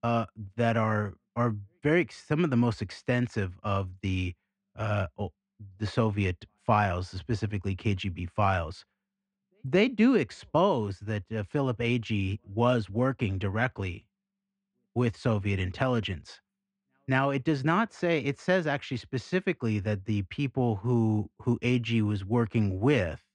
uh that are are very some of the most extensive of the uh oh, the soviet files specifically kgb files they do expose that uh, philip ag was working directly with soviet intelligence now it does not say it says actually specifically that the people who who ag was working with